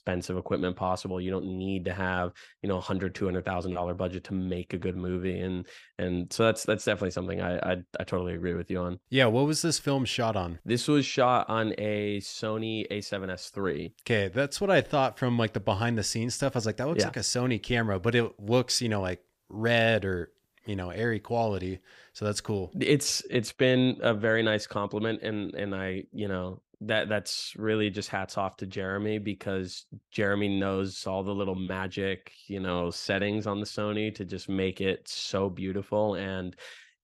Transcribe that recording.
equipment possible. You don't need to have, you know, a hundred, two hundred thousand dollar budget to make a good movie. And and so that's that's definitely something I, I I totally agree with you on. Yeah. What was this film shot on? This was shot on a Sony A7S three. Okay. That's what I thought from like the behind the scenes stuff. I was like, that looks yeah. like a Sony camera, but it looks, you know, like red or you know, airy quality. So that's cool. it's it's been a very nice compliment and and I, you know that that's really just hats off to Jeremy because Jeremy knows all the little magic, you know, settings on the Sony to just make it so beautiful. And